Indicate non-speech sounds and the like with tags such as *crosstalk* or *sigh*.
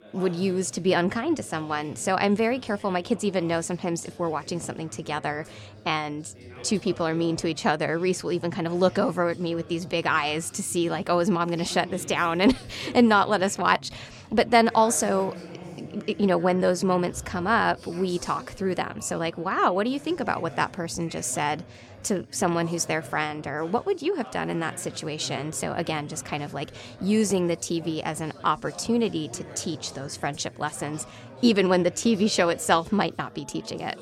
would use to be unkind to someone so i'm very careful my kids even know sometimes if we're watching something together and two people are mean to each other reese will even kind of look over at me with these big eyes to see like oh is mom going to shut this down and *laughs* and not let us watch but then also you know when those moments come up we talk through them so like wow what do you think about what that person just said to someone who's their friend or what would you have done in that situation so again just kind of like using the tv as an opportunity to teach those friendship lessons even when the tv show itself might not be teaching it